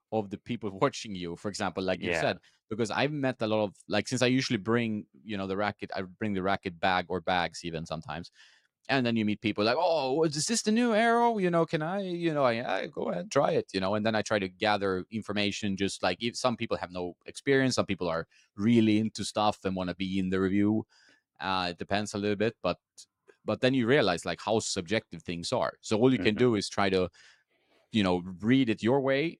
of the people watching you for example like you yeah. said because I've met a lot of like since I usually bring you know the racket I bring the racket bag or bags even sometimes and then you meet people like oh is this the new arrow you know can I you know I, I go ahead and try it you know and then I try to gather information just like if some people have no experience some people are really into stuff and want to be in the review uh it depends a little bit but but then you realize like how subjective things are. So all you can mm-hmm. do is try to, you know, read it your way.